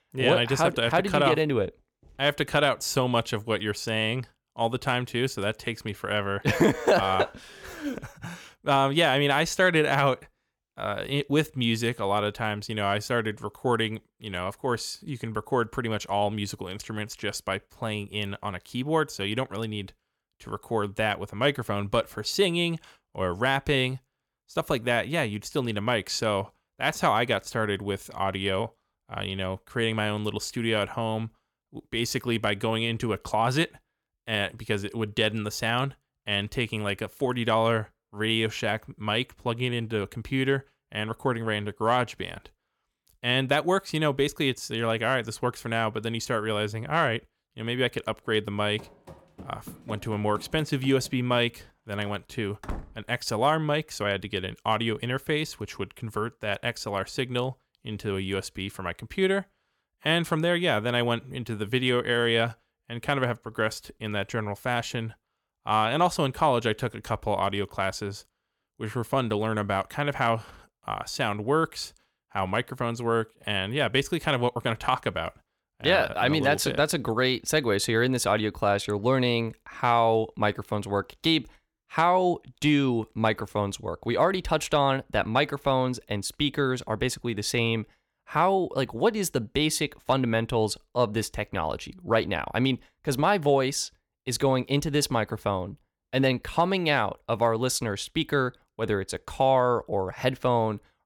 yeah, what, I, just how, have to, I how have did to you out, get into it? I have to cut out so much of what you're saying all the time, too. So that takes me forever. uh, um, yeah, I mean, I started out. Uh, it, with music, a lot of times, you know, I started recording. You know, of course, you can record pretty much all musical instruments just by playing in on a keyboard, so you don't really need to record that with a microphone. But for singing or rapping, stuff like that, yeah, you'd still need a mic. So that's how I got started with audio. Uh, you know, creating my own little studio at home, basically by going into a closet, and because it would deaden the sound, and taking like a forty-dollar Radio Shack mic plugging into a computer and recording right into GarageBand. And that works, you know, basically it's you're like, all right, this works for now. But then you start realizing, all right, you know, maybe I could upgrade the mic. Uh, went to a more expensive USB mic. Then I went to an XLR mic. So I had to get an audio interface, which would convert that XLR signal into a USB for my computer. And from there, yeah, then I went into the video area and kind of have progressed in that general fashion. Uh, and also in college, I took a couple audio classes, which were fun to learn about, kind of how uh, sound works, how microphones work, and yeah, basically kind of what we're going to talk about. Yeah, a, a I mean that's a, that's a great segue. So you're in this audio class, you're learning how microphones work. Gabe, how do microphones work? We already touched on that microphones and speakers are basically the same. How like what is the basic fundamentals of this technology right now? I mean, because my voice is going into this microphone and then coming out of our listener speaker whether it's a car or a headphone